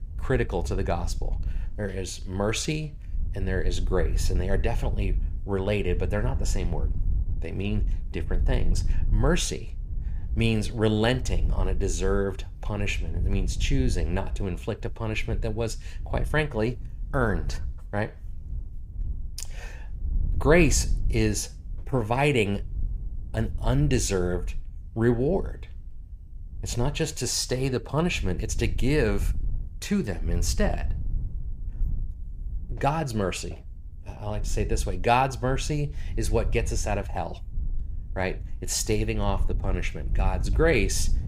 Critical to the gospel. There is mercy and there is grace, and they are definitely related, but they're not the same word. They mean different things. Mercy means relenting on a deserved punishment. It means choosing not to inflict a punishment that was, quite frankly, earned, right? Grace is providing an undeserved reward. It's not just to stay the punishment, it's to give. To them instead. God's mercy, I like to say it this way God's mercy is what gets us out of hell, right? It's staving off the punishment. God's grace